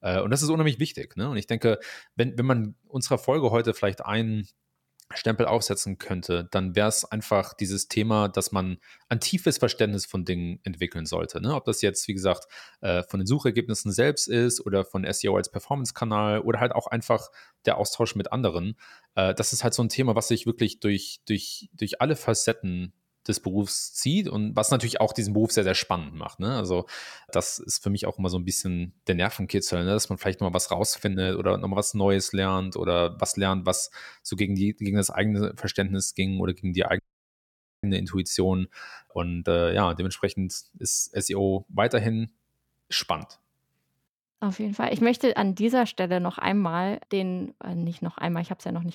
und das ist unheimlich wichtig. Ne? Und ich denke, wenn, wenn man unserer Folge heute vielleicht einen Stempel aufsetzen könnte, dann wäre es einfach dieses Thema, dass man ein tiefes Verständnis von Dingen entwickeln sollte. Ne? Ob das jetzt, wie gesagt, von den Suchergebnissen selbst ist oder von SEO als Performance-Kanal oder halt auch einfach der Austausch mit anderen. Das ist halt so ein Thema, was sich wirklich durch, durch, durch alle Facetten des Berufs zieht und was natürlich auch diesen Beruf sehr sehr spannend macht. Ne? Also das ist für mich auch immer so ein bisschen der Nervenkitzel, ne? dass man vielleicht noch mal was rausfindet oder noch mal was Neues lernt oder was lernt, was so gegen, die, gegen das eigene Verständnis ging oder gegen die eigene Intuition. Und äh, ja, dementsprechend ist SEO weiterhin spannend. Auf jeden Fall. Ich möchte an dieser Stelle noch einmal den, äh nicht noch einmal, ich habe es ja noch